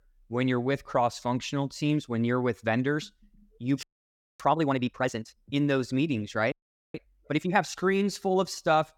when you're with cross functional teams, when you're with vendors, you probably want to be present in those meetings, right? But if you have screens full of stuff,